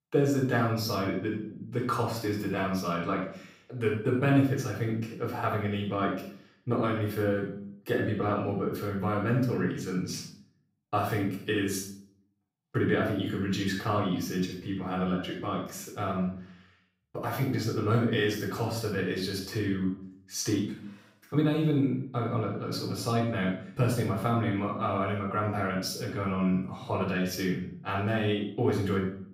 there's a downside the the cost is the downside like the the benefits i think of having an e-bike not only for getting people out more but for environmental reasons i think is Pretty big. I think you could reduce car usage if people had electric bikes. Um, but I think just at the moment, it is, the cost of it is just too steep. I mean, I even, on a like, sort of a side note, personally, my family, my, uh, I know my grandparents are going on a holiday soon and they always enjoyed